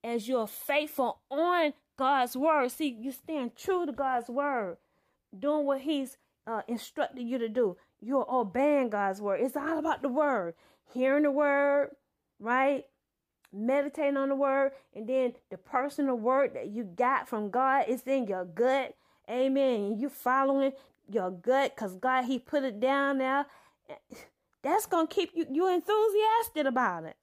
as you're faithful on God's word, see, you stand true to God's word, doing what He's uh, instructed you to do. You're obeying God's word. It's all about the word, hearing the word, right, meditating on the word, and then the personal word that you got from God is in your gut amen you following your gut because god he put it down there. that's gonna keep you you enthusiastic about it